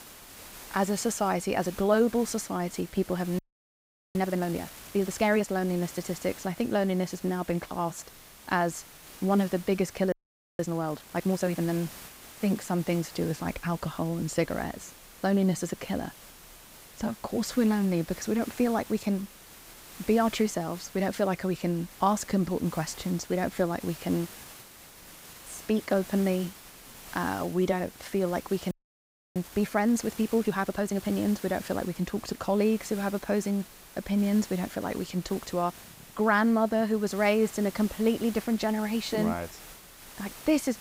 As a society, as a global society, people have never been lonelier. These are the scariest loneliness statistics. And I think loneliness has now been classed as one of the biggest killers in the world, like more so even than I think some things to do with like alcohol and cigarettes. Loneliness is a killer. So, of course, we're lonely because we don't feel like we can be our true selves. We don't feel like we can ask important questions. We don't feel like we can speak openly. Uh, we don't feel like we can be friends with people who have opposing opinions. We don't feel like we can talk to colleagues who have opposing opinions. We don't feel like we can talk to our grandmother who was raised in a completely different generation. Right. Like, this is